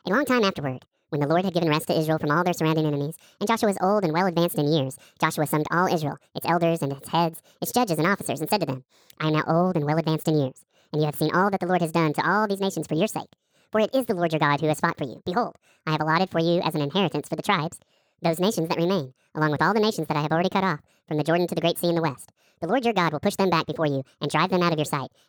A long time afterward, when the Lord had given rest to Israel from all their surrounding enemies, and Joshua was old and well advanced in years, Joshua summoned all Israel, its elders and its heads, its judges and officers, and said to them, I am now old and well advanced in years. And you have seen all that the Lord has done to all these nations for your sake. For it is the Lord your God who has fought for you. Behold, I have allotted for you as an inheritance for the tribes those nations that remain, along with all the nations that I have already cut off, from the Jordan to the great sea in the west. The Lord your God will push them back before you, and drive them out of your sight,